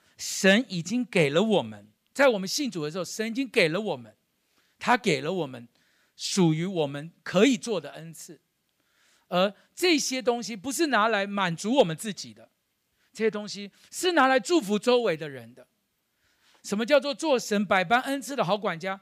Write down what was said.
，神已经给了我们在我们信主的时候，神已经给了我们，他给了我们。属于我们可以做的恩赐，而这些东西不是拿来满足我们自己的，这些东西是拿来祝福周围的人的。什么叫做做神百般恩赐的好管家